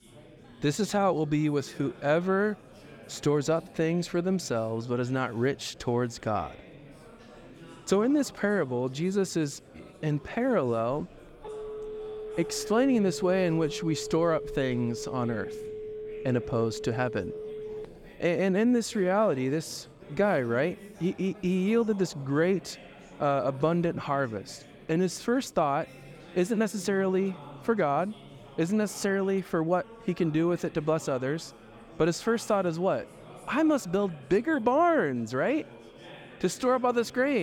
This is how it will be with whoever stores up things for themselves, but is not rich towards God. So, in this parable, Jesus is in parallel explaining this way in which we store up things on earth and opposed to heaven. And, and in this reality, this guy, right, he, he, he yielded this great, uh, abundant harvest. And his first thought isn't necessarily for God, isn't necessarily for what he can do with it to bless others. But his first thought is what? I must build bigger barns, right, to store up all this